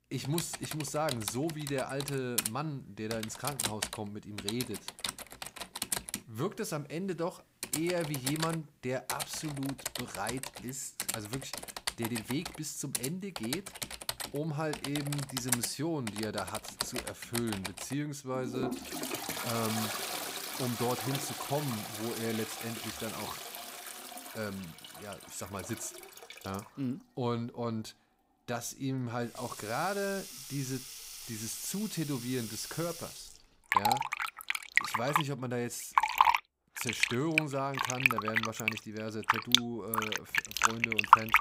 Ich muss, ich muss sagen: so wie der alte Mann, der da ins Krankenhaus kommt, mit ihm redet, wirkt es am Ende doch eher wie jemand, der absolut bereit ist, also wirklich, der den Weg bis zum Ende geht, um halt eben diese Mission, die er da hat, zu erfüllen, beziehungsweise ähm, um dorthin zu kommen, wo er letztendlich dann auch. Ja, ich sag mal, sitzt. Ja. Mhm. Und, und dass ihm halt auch gerade diese, dieses Zutätowieren des Körpers, ja, ich weiß nicht, ob man da jetzt Zerstörung sagen kann, da werden wahrscheinlich diverse Tattoo-Freunde und Fans